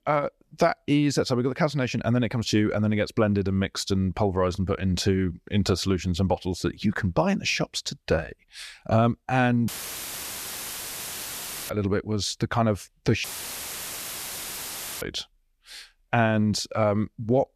that is that's how we got the calcination and then it comes to you and then it gets blended and mixed and pulverized and put into into solutions and bottles that you can buy in the shops today um, and about a little bit was the kind of the side and um, what